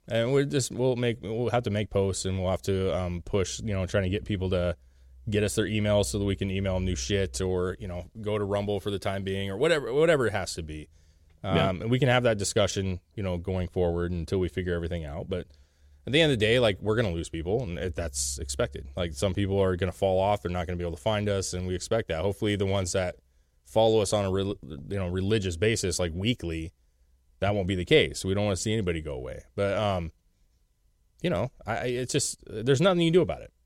and we're just we'll make we'll have to make posts and we'll have to um, push you know trying to get people to get us their emails so that we can email new shit or you know go to rumble for the time being or whatever whatever it has to be um, yeah. and we can have that discussion you know going forward until we figure everything out but at the end of the day, like we're gonna lose people, and that's expected. Like some people are gonna fall off; they're not gonna be able to find us, and we expect that. Hopefully, the ones that follow us on a re- you know religious basis, like weekly, that won't be the case. We don't want to see anybody go away. But um, you know, I it's just there's nothing you can do about it.